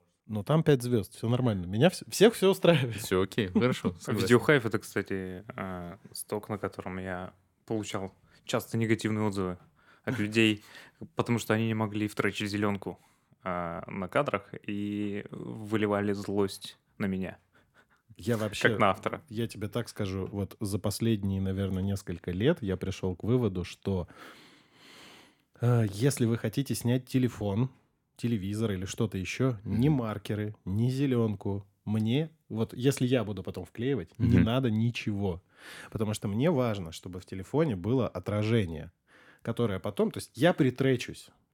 Но там пять звезд, все нормально. Меня всех все устраивает. Все окей, хорошо. Видеохайф это, кстати, сток, на котором я получал часто негативные отзывы от людей, потому что они не могли втрачить зеленку. На кадрах и выливали злость на меня, Я вообще, как на автора. Я тебе так скажу: вот за последние, наверное, несколько лет я пришел к выводу, что э, если вы хотите снять телефон, телевизор или что-то еще, mm-hmm. ни маркеры, ни зеленку, мне вот, если я буду потом вклеивать, mm-hmm. не надо ничего. Потому что мне важно, чтобы в телефоне было отражение, которое потом, то есть я притречусь.